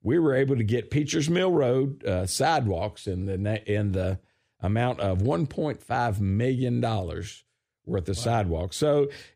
we were able to get Peachers Mill Road uh, sidewalks in the, in the amount of one point five million dollars worth the wow. sidewalks. so